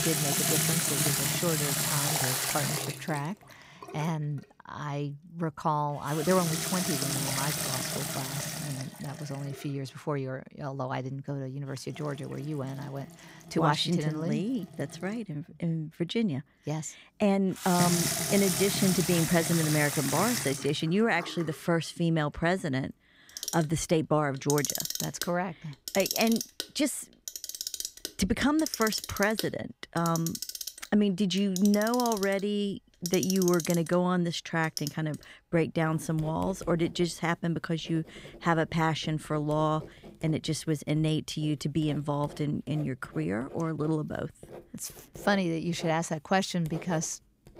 did make a difference. It was a shorter time to partnership track, and I recall I w- there were only 20 women in my law school class, and that was only a few years before you. Were, although I didn't go to University of Georgia where you went, I went to Washington, Washington Lee. Lee. That's right in, in Virginia. Yes, and. um in addition to being president of the american bar association you were actually the first female president of the state bar of georgia that's correct and just to become the first president um, i mean did you know already that you were going to go on this track and kind of break down some walls or did it just happen because you have a passion for law and it just was innate to you to be involved in, in your career or a little of both it's funny that you should ask that question because